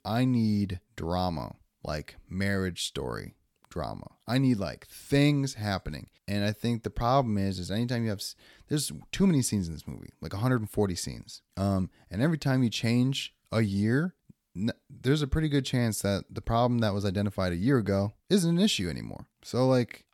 i need drama like marriage story drama i need like things happening and i think the problem is is anytime you have there's too many scenes in this movie like 140 scenes um and every time you change a year no, there's a pretty good chance that the problem that was identified a year ago isn't an issue anymore so like